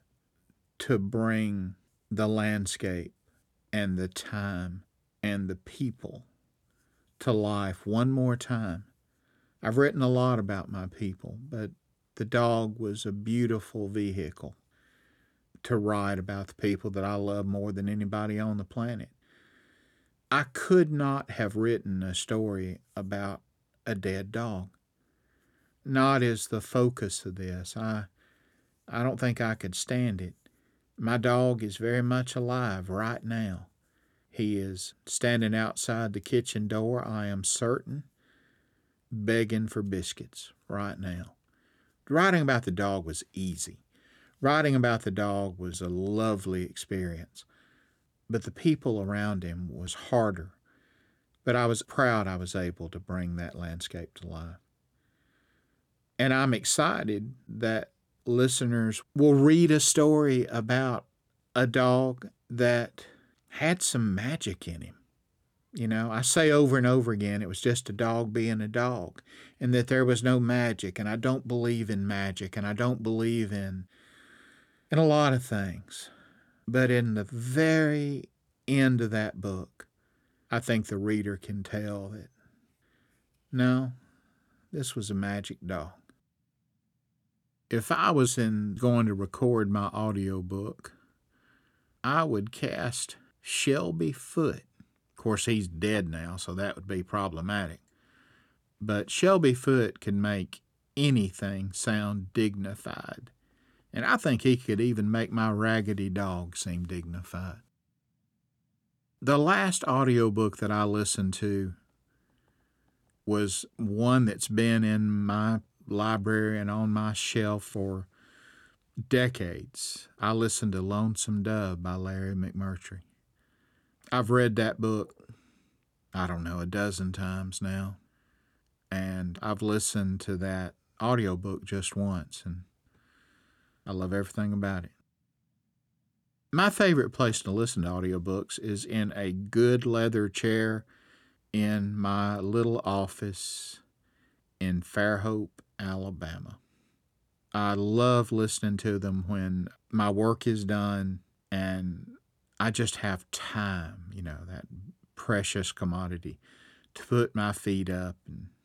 to bring the landscape and the time and the people to life one more time. i've written a lot about my people, but the dog was a beautiful vehicle to write about the people that i love more than anybody on the planet. i could not have written a story about a dead dog. not as the focus of this. i, I don't think i could stand it. my dog is very much alive right now. He is standing outside the kitchen door, I am certain, begging for biscuits right now. Writing about the dog was easy. Writing about the dog was a lovely experience. But the people around him was harder. But I was proud I was able to bring that landscape to life. And I'm excited that listeners will read a story about a dog that had some magic in him. You know, I say over and over again it was just a dog being a dog, and that there was no magic, and I don't believe in magic, and I don't believe in in a lot of things. But in the very end of that book, I think the reader can tell that No, this was a magic dog. If I was in going to record my audio book, I would cast Shelby Foote. Of course, he's dead now, so that would be problematic. But Shelby Foote can make anything sound dignified. And I think he could even make my raggedy dog seem dignified. The last audiobook that I listened to was one that's been in my library and on my shelf for decades. I listened to Lonesome Dove by Larry McMurtry. I've read that book, I don't know, a dozen times now. And I've listened to that audiobook just once, and I love everything about it. My favorite place to listen to audiobooks is in a good leather chair in my little office in Fairhope, Alabama. I love listening to them when my work is done and I just have time, you know, that precious commodity, to put my feet up and